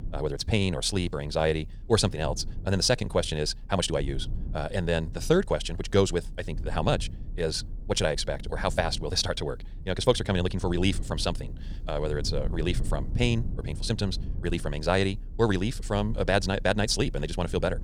whether it's pain or sleep or anxiety or something else? And then the second question is, how much do I use? Uh, and then the third question, which goes with, I think, the how much, is, what should I expect or how fast will this start to work? You know, because folks are coming in looking for relief from something, uh, whether it's uh, relief from pain or painful symptoms, relief from anxiety. Or relief from a bad night, bad night sleep, and they just want to feel better.